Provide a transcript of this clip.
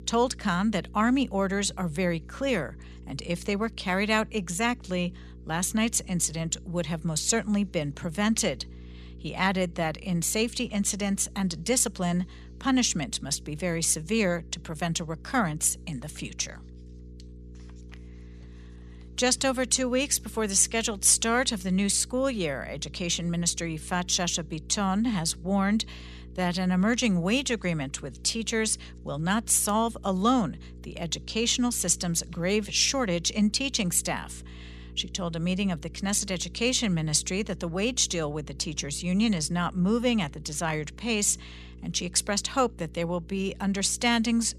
told Khan that Army orders are very clear, and if they were carried out exactly, last night's incident would have most certainly been prevented. He added that in safety incidents and discipline, punishment must be very severe to prevent a recurrence in the future. Just over two weeks before the scheduled start of the new school year, Education Minister Yifat Shasha Biton has warned that an emerging wage agreement with teachers will not solve alone the educational system's grave shortage in teaching staff. She told a meeting of the Knesset Education Ministry that the wage deal with the teachers' union is not moving at the desired pace, and she expressed hope that there will be understandings